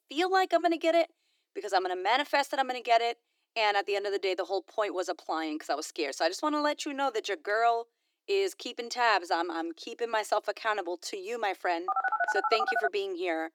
feel like i'm going to get it because i'm going to manifest that i'm going to get it and at the end of the day the whole point was applying because i was scared so i just want to let you know that your girl is keeping tabs I'm, I'm keeping myself accountable to you my friend so thank you for being here